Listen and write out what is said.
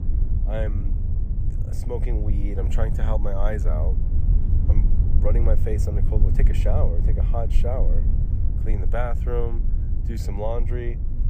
I'm smoking weed. I'm trying to help my eyes out. I'm running my face under cold water. Well, take a shower. Take a hot shower. Clean the bathroom. Do some laundry.